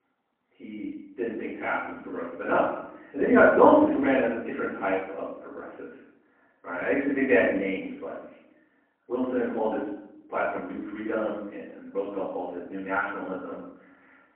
he didn't think Taft was progressive enough. And then you had Wilson, who ran as a different type of progressive, right? I actually think they had names like Wilson called his platform New Freedom, and Roosevelt called his New Nationalism.